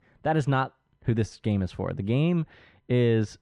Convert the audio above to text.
That is not who this game is for. The game is